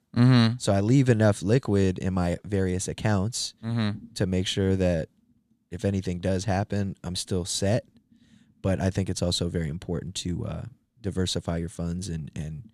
Mm-hmm. So I leave enough liquid in my various accounts mm-hmm. to make sure that if anything does happen, I'm still set. But I think it's also very important to, uh, Diversify your funds and, and